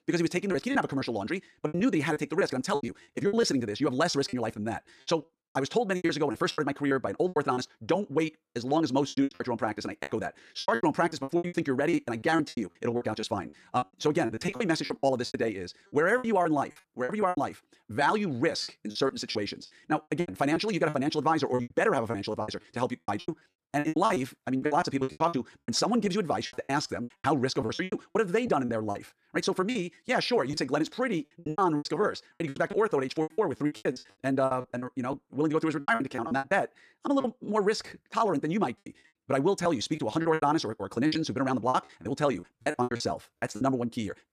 because he was taking the risk. He didn't have a commercial laundry, but he knew that he had to take the risk and I'm telling you, if you're listening to this, you have less risk in your life than that. So I was told many years ago when I first started my career by an older orthodontist, don't wait as long as most do to start your own practice. And I echo that. Start your own practice before you think you're ready, and I guarantee you it'll work out just fine. Um, so, again, the takeaway message from all of this today is wherever you are in life, wherever you are in life, value risk in certain situations. Now, again, financially, you've got a financial advisor, or you better have a financial advisor to help you guide you. And in life, I mean, you've got lots of people you can talk to. But when someone gives you advice, you have to ask them how risk averse are you? What have they done in their life, right? So for me, yeah, sure. You'd say Glenn is pretty non-risk averse, right? He goes back to ortho at age forty-four with three kids, and uh, and are uh, you know willing to go through his retirement account on that bet? I'm a little more risk tolerant than you might be but i will tell you speak to 100 orthodontists or, or clinicians who've been around the block and they will tell you bet on yourself that's the number one key here